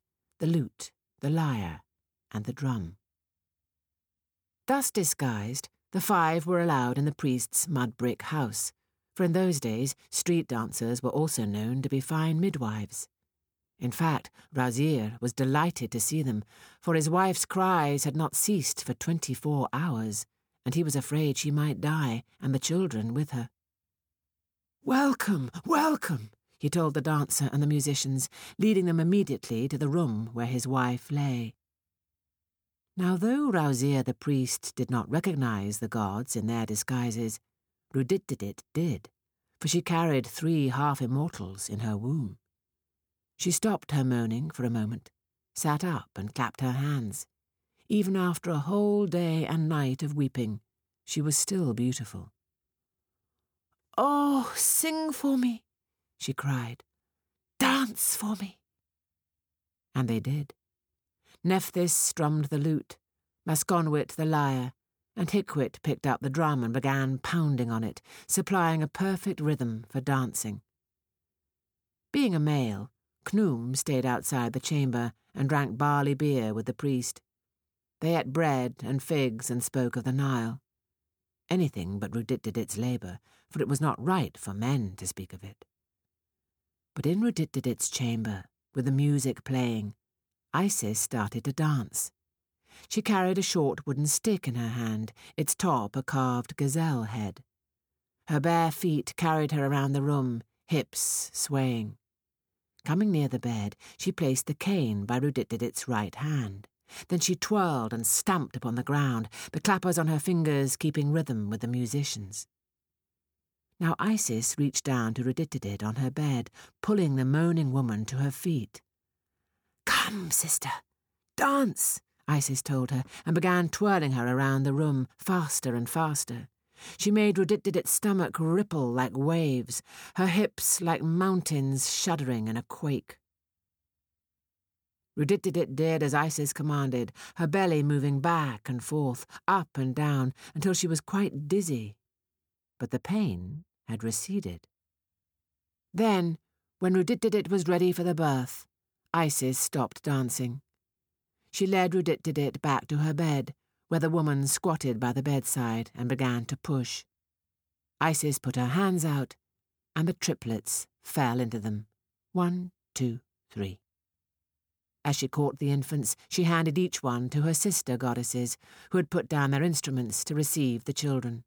the lute, the lyre, and the drum. Thus disguised, the five were allowed in the priest's mud brick house, for in those days street dancers were also known to be fine midwives. In fact, Razir was delighted to see them, for his wife's cries had not ceased for twenty-four hours, and he was afraid she might die, and the children with her. Welcome, welcome, he told the dancer and the musicians, leading them immediately to the room where his wife lay now though rauzihr the priest did not recognise the gods in their disguises rudididit did for she carried three half immortals in her womb. she stopped her moaning for a moment sat up and clapped her hands even after a whole day and night of weeping she was still beautiful oh sing for me she cried dance for me and they did. Nephthys strummed the lute, Masconwit the lyre, and Hickwit picked up the drum and began pounding on it, supplying a perfect rhythm for dancing. Being a male, Knum stayed outside the chamber and drank barley beer with the priest. They ate bread and figs and spoke of the Nile. Anything but Ruditedit's labour, for it was not right for men to speak of it. But in Ruditedit's chamber, with the music playing, Isis started to dance. She carried a short wooden stick in her hand, its top a carved gazelle head. Her bare feet carried her around the room, hips swaying. Coming near the bed, she placed the cane by Ruditidit's right hand. Then she twirled and stamped upon the ground, the clappers on her fingers keeping rhythm with the musicians. Now Isis reached down to Ruditidit on her bed, pulling the moaning woman to her feet come, sister, dance, isis told her, and began twirling her around the room faster and faster. she made rudididit's stomach ripple like waves, her hips like mountains shuddering in a quake. rudididit did as isis commanded, her belly moving back and forth, up and down, until she was quite dizzy. but the pain had receded. then, when rudididit was ready for the birth. Isis stopped dancing. She led Rudit didit back to her bed, where the woman squatted by the bedside and began to push. Isis put her hands out, and the triplets fell into them. One, two, three. As she caught the infants, she handed each one to her sister goddesses, who had put down their instruments to receive the children.